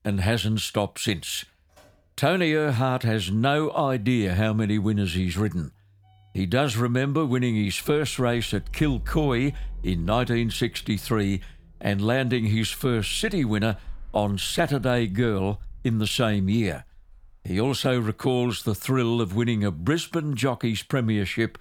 and hasn't stopped since. Tony Earhart has no idea how many winners he's ridden. He does remember winning his first race at Kilcoy in 1963 and landing his first City winner on Saturday Girl in the same year. He also recalls the thrill of winning a Brisbane Jockey's Premiership